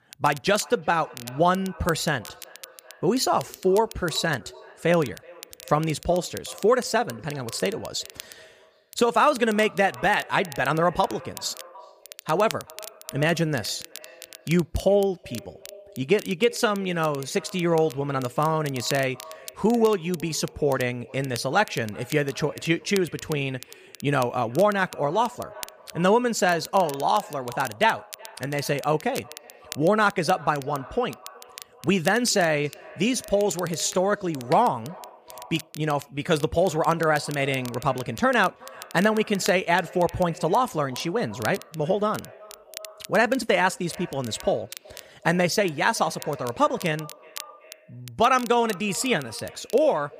by just about one percent. But we saw a four percent failure from these pollsters, four to seven depending on what state it was. So if I was going to make that bet, I'd bet on the Republicans. However, imagine this. You poll people. You get, you get some, you know, 60-year-old woman on the phone and you say, who will you be supporting in this election if you had the to cho- choose between, you know, uh, Warnock or Loeffler? And the woman says, oh, Loeffler, without a doubt. And they say, OK, Warnock is up by one point. We then say these polls were historically wrong, be- you know, because the polls were underestimating Republican turnout. And then we can say add four points to Loeffler and she wins, right? Well, hold on. What happens if they ask these people in this poll and they say, yes, I'll support the Republican, but I'm going to DC on the six? Or